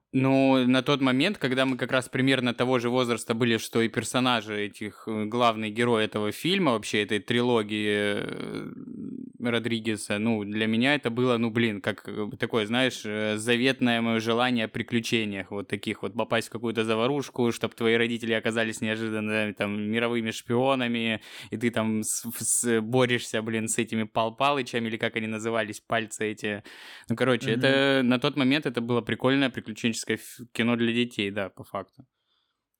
Ну, на тот момент, когда мы как раз примерно того же возраста были Что и персонажи этих, главный герой этого фильма Вообще этой трилогии Родригеса Ну, для меня это было, ну блин, как такое, знаешь Заветное мое желание о приключениях Вот таких вот, попасть в какую-то заварушку чтобы твои родители оказались неожиданными там мировыми шпионами И ты там с, с, борешься, блин, с этими пал-палычами или как они назывались пальцы эти ну короче mm-hmm. это на тот момент это было прикольное приключенческое кино для детей да по факту